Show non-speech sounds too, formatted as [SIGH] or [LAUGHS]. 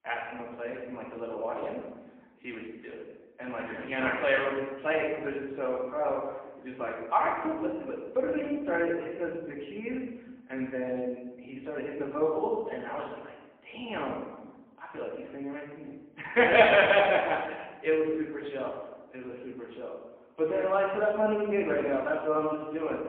asked him to play from like the little audience, he would just do it. And like the piano [LAUGHS] nice. player would just play it because they're just so pro just like all right cool let's do it started hitting the, the keys and then he started hitting the vocals and i was just like damn i feel like he's singing right to me [LAUGHS] [LAUGHS] it was super chill it was super chill but then like so that's my new gig right now that's what i'm just doing